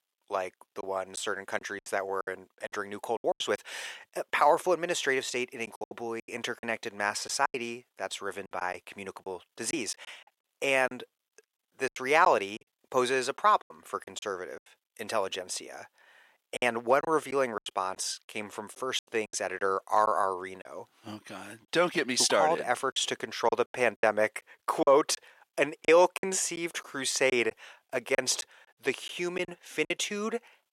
like the one certain countries that were are entering new Cold Wars with, a powerful administrative state in a globally interconnected mass society that's riven by communicable disease. And this reality poses a problem for conservative intelligentsia. And one revealing response came from First Things editor R. R. Reno. Oh, God. Don't get me who started. called efforts to control the pandemic, quote, an ill-conceived crusade against... The human finitude